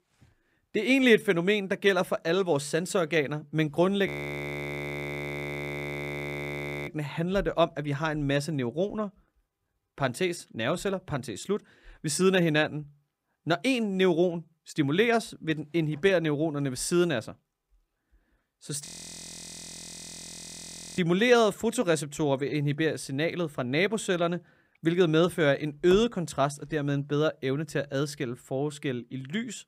det er egentlig et fænomen, der gælder for alle vores sensororganer, men grundlæggende handler det om, at vi har en masse neuroner, parentes nerveceller, parentes slut, ved siden af hinanden. Når en neuron stimuleres, vil den inhibere neuronerne ved siden af sig. Så stimulerede fotoreceptorer vil inhibere signalet fra nabocellerne, hvilket medfører en øget kontrast og dermed en bedre evne til at adskille forskel i lys,